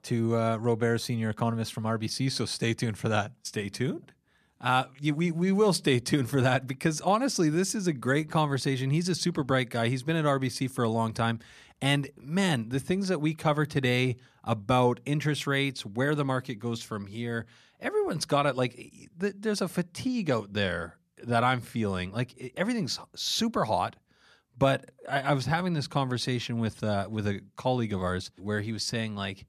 to uh, robert senior economist from rbc so stay tuned for that stay tuned uh, we, we will stay tuned for that because honestly, this is a great conversation. He's a super bright guy. He's been at RBC for a long time and man, the things that we cover today about interest rates, where the market goes from here, everyone's got it. Like there's a fatigue out there that I'm feeling like everything's super hot, but I, I was having this conversation with, uh, with a colleague of ours where he was saying like,